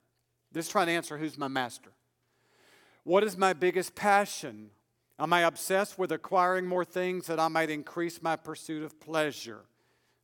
this trying to answer who's my master what is my biggest passion am i obsessed with acquiring more things that i might increase my pursuit of pleasure